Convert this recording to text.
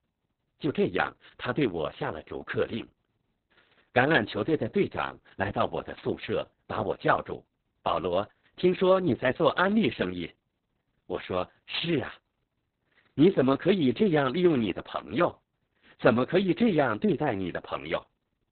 ’？”就这样，他对我下了逐客令。橄榄球队的队长来到我的宿舍，把我叫住：“保罗。”听说你在做安利生意，我说是啊。你怎么可以这样利用你的朋友？怎么可以这样对待你的朋友